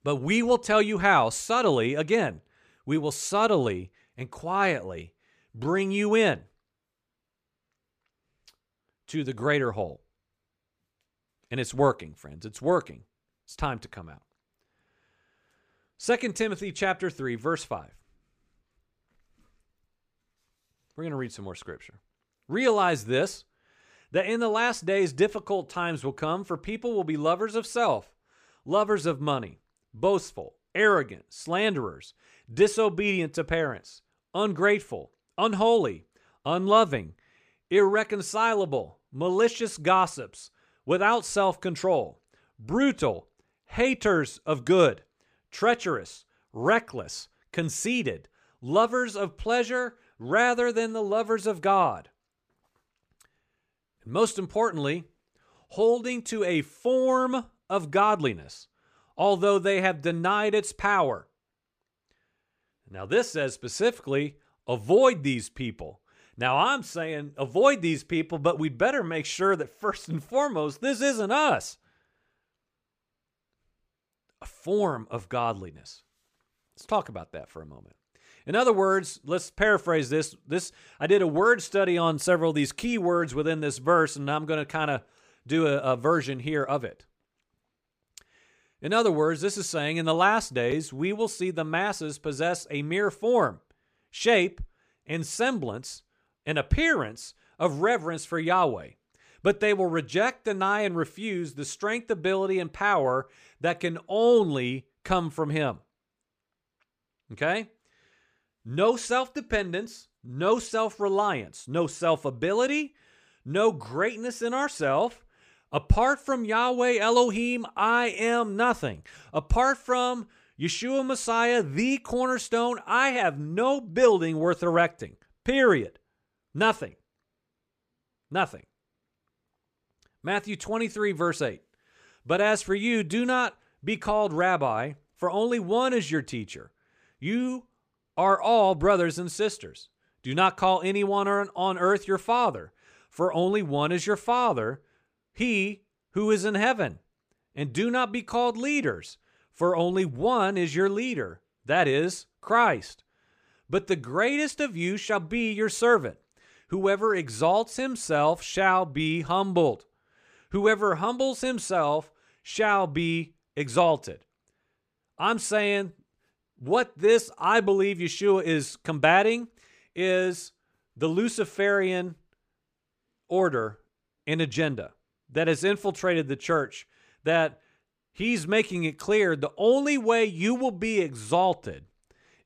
But we will tell you how subtly, again, we will subtly and quietly bring you in to the greater whole and it's working friends it's working it's time to come out 2 timothy chapter 3 verse 5 we're going to read some more scripture realize this that in the last days difficult times will come for people will be lovers of self lovers of money boastful arrogant slanderers disobedient to parents ungrateful unholy unloving irreconcilable malicious gossips without self control brutal haters of good treacherous reckless conceited lovers of pleasure rather than the lovers of God and most importantly holding to a form of godliness although they have denied its power. Now this says specifically, avoid these people. Now I'm saying avoid these people, but we better make sure that first and foremost, this isn't us. A form of godliness. Let's talk about that for a moment. In other words, let's paraphrase this. this I did a word study on several of these key words within this verse, and I'm going to kind of do a, a version here of it in other words this is saying in the last days we will see the masses possess a mere form shape and semblance and appearance of reverence for yahweh but they will reject deny and refuse the strength ability and power that can only come from him okay no self-dependence no self-reliance no self-ability no greatness in ourself Apart from Yahweh Elohim, I am nothing. Apart from Yeshua Messiah, the cornerstone, I have no building worth erecting. Period. Nothing. Nothing. Matthew 23, verse 8. But as for you, do not be called rabbi, for only one is your teacher. You are all brothers and sisters. Do not call anyone on earth your father, for only one is your father. He who is in heaven, and do not be called leaders, for only one is your leader, that is Christ. But the greatest of you shall be your servant. Whoever exalts himself shall be humbled. Whoever humbles himself shall be exalted. I'm saying what this, I believe, Yeshua is combating is the Luciferian order and agenda. That has infiltrated the church. That he's making it clear the only way you will be exalted